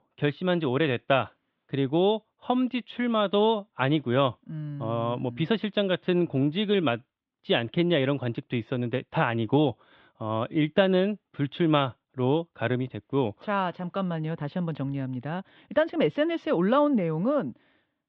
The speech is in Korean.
결심한 지 오래됐다. 그리고 험지 출마도 아니고요. 음... 어뭐 비서 실장 같은 공직을 맞지 않겠냐 이런 관측도 있었는데 다 아니고 어 일단은 불출마로 가름이 됐고 자, 잠깐만요. 다시 한번 정리합니다. 일단 지금 SNS에 올라온 내용은